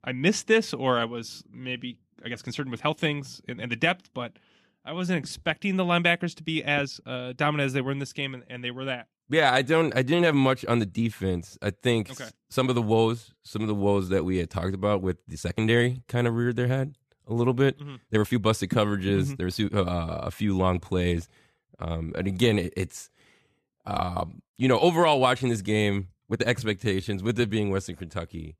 I missed this or I was maybe I guess concerned with health things and, and the depth. But I wasn't expecting the linebackers to be as uh, dominant as they were in this game, and, and they were that. Yeah, I don't. I didn't have much on the defense. I think. Okay. Some of the woes, some of the woes that we had talked about with the secondary kind of reared their head a little bit. Mm-hmm. There were a few busted coverages. Mm-hmm. There was a few, uh, a few long plays, um, and again, it, it's uh, you know overall watching this game with the expectations, with it being Western Kentucky,